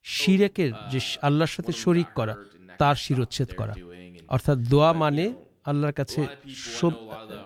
آلے شریک کر تر شرچےد کرتا دانے آللہ کا